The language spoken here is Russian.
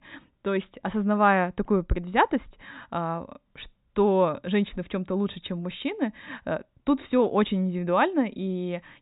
То есть осознавая такую предвзятость, что женщина в чем-то лучше, чем мужчины, тут все очень индивидуально и